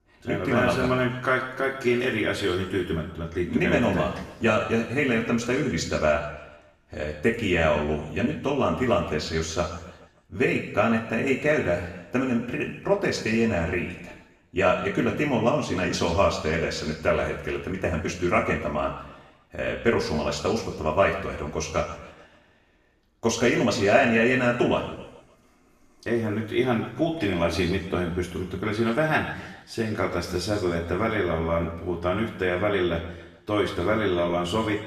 Nyt Nyt on vähän semmoinen ka- kaikkiin eri asioihin tyytymättömät liittyvät. Nimenomaan. Yhteen. Ja, ja heillä ei ole tämmöistä yhdistävää tekijää ollut. Ja nyt ollaan tilanteessa, jossa veikkaan, että ei käydä, tämmöinen protesti ei enää riitä. Ja, ja kyllä Timolla on siinä iso haaste edessä nyt tällä hetkellä, että mitä hän pystyy rakentamaan perussuomalaisista uskottavan vaihtoehdon, koska, koska ilmaisia ääniä ei enää tule eihän nyt ihan Putinilaisiin mittoihin pysty, mutta kyllä siinä on vähän sen kaltaista sävyä, että välillä ollaan, puhutaan yhtä ja välillä toista, välillä ollaan